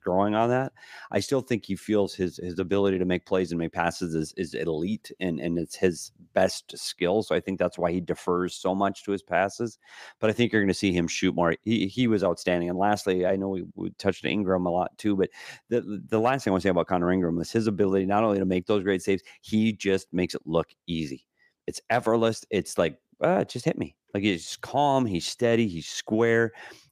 growing on that. I still think he feels his his ability to make plays and make passes is is elite, and, and it's his best skill. So I think that's why he defers so much to his passes. But I think you're going to see him shoot more. He, he was outstanding. And lastly, I know we, we touched Ingram a lot too, but the the last thing I want to say about Connor Ingram is his ability not only to make those great saves, he just makes it look easy. It's effortless. It's like, uh, it just hit me. Like he's calm, he's steady, he's square,